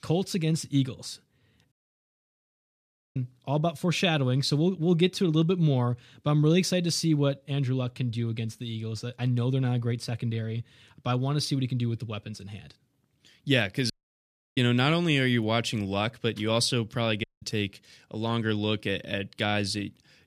colts against eagles again all about foreshadowing so we'll, we'll get to it a little bit more but i'm really excited to see what andrew luck can do against the eagles i know they're not a great secondary but i want to see what he can do with the weapons in hand yeah, because, you know, not only are you watching luck, but you also probably get take a longer look at at guys that